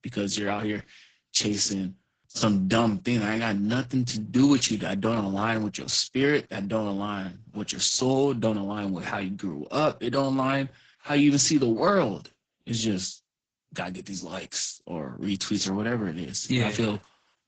because you're out here chasing some dumb thing that ain't got nothing to do with you that don't align with your spirit that don't align with your soul don't align with how you grew up it don't align how you even see the world it's just gotta get these likes or retweets or whatever it is yeah, i feel yeah.